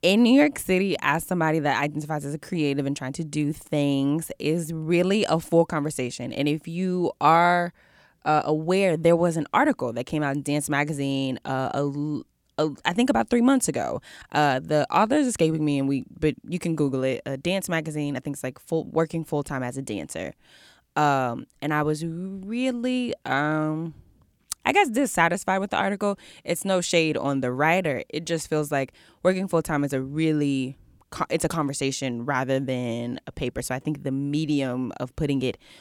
In New York City, as somebody that identifies as a creative and trying to do things, is really a full conversation. And if you are uh, aware, there was an article that came out in Dance Magazine, uh, a, a, I think about three months ago. Uh, the author is escaping me, and we, but you can Google it. A uh, Dance Magazine, I think it's like full working full time as a dancer. Um, and I was really. Um I guess dissatisfied with the article. It's no shade on the writer. It just feels like working full time is a really, it's a conversation rather than a paper. So I think the medium of putting it